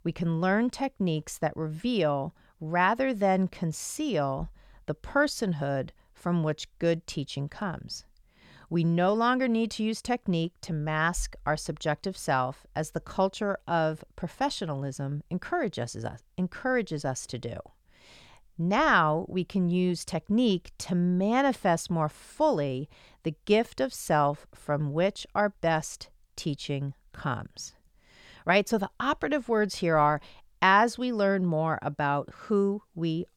we can learn techniques that reveal rather than conceal the personhood from which good teaching comes. We no longer need to use technique to mask our subjective self as the culture of professionalism encourages us, encourages us to do. Now we can use technique to manifest more fully the gift of self from which our best teaching comes. Right? So the operative words here are as we learn more about who we